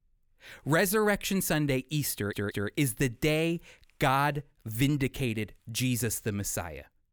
Resurrection Sunday, Easter, is the day God vindicated Jesus the Messiah.